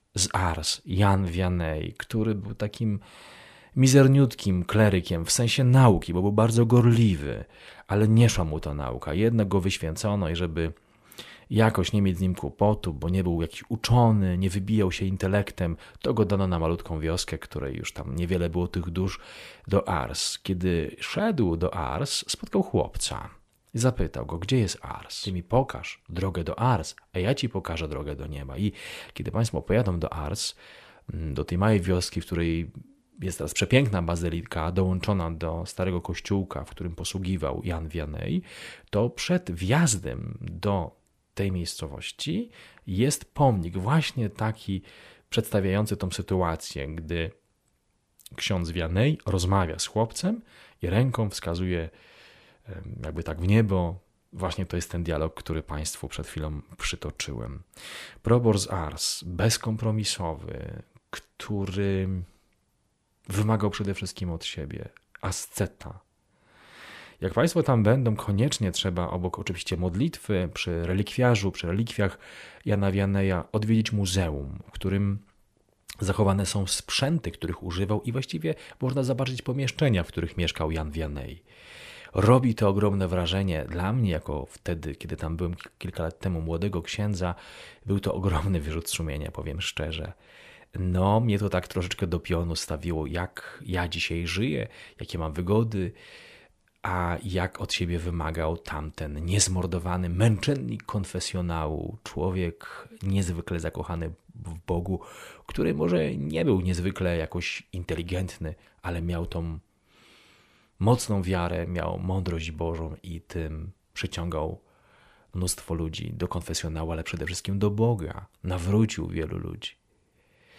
Z Ars, Jan Wianej, który był takim mizerniutkim klerykiem w sensie nauki, bo był bardzo gorliwy, ale nie szła mu to nauka, jednak go wyświęcono, i żeby jakoś nie mieć z nim kłopotu, bo nie był jakiś uczony, nie wybijał się intelektem, to go dano na malutką wioskę, której już tam niewiele było tych dusz, do Ars. Kiedy szedł do Ars, spotkał chłopca. Zapytał go gdzie jest Ars. Ty mi pokaż drogę do Ars, a ja ci pokażę drogę do nieba. I kiedy państwo pojadą do Ars, do tej małej wioski, w której jest teraz przepiękna bazylika dołączona do starego kościółka, w którym posługiwał Jan Wianej, to przed wjazdem do tej miejscowości jest pomnik właśnie taki przedstawiający tą sytuację, gdy ksiądz Wianej rozmawia z chłopcem i ręką wskazuje jakby tak w niebo właśnie to jest ten dialog, który Państwu przed chwilą przytoczyłem. Probors Ars, bezkompromisowy, który wymagał przede wszystkim od siebie asceta. Jak Państwo tam będą, koniecznie trzeba, obok oczywiście modlitwy, przy relikwiarzu, przy relikwiach Jana Wianeja, odwiedzić muzeum, w którym zachowane są sprzęty, których używał, i właściwie można zobaczyć pomieszczenia, w których mieszkał Jan Wianej. Robi to ogromne wrażenie dla mnie jako wtedy, kiedy tam byłem kilka lat temu młodego księdza. Był to ogromny wyrzut sumienia, powiem szczerze. No, mnie to tak troszeczkę do pionu stawiło, jak ja dzisiaj żyję, jakie mam wygody, a jak od siebie wymagał tamten niezmordowany męczennik konfesjonału. Człowiek niezwykle zakochany w Bogu, który może nie był niezwykle jakoś inteligentny, ale miał tą. Mocną wiarę, miał mądrość Bożą i tym przyciągał mnóstwo ludzi do konfesjonału, ale przede wszystkim do Boga. Nawrócił wielu ludzi.